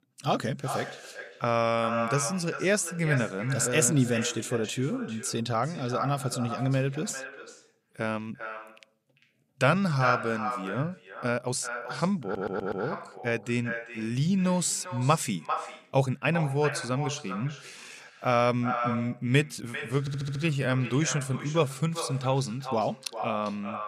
Okay perfekt. Das ist unsere erste Gewinnerin. das Essen Event steht vor der Tür in zehn Tagen. also Anna falls du nicht angemeldet bist. Dann haben wir aus Hamburg den Linus Maffi, auch in einem Wort zusammengeschrieben mit wirklich einem Durchschnitt von über 15.000. Wow